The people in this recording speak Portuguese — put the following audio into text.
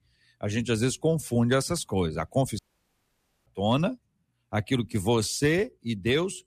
A gente às vezes confunde essas coisas. A confissão tona. Aquilo que você e Deus